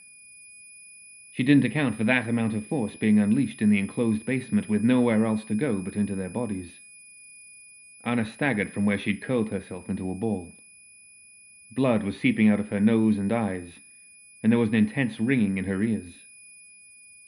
she didn't account for that amount of force being unleashed in the enclosed basement with nowhere else to go but into their bodies Anna staggered from where she'd curled herself into a ball. Blood was seeping out of her nose and eyes, and there was an intense ringing in her ears.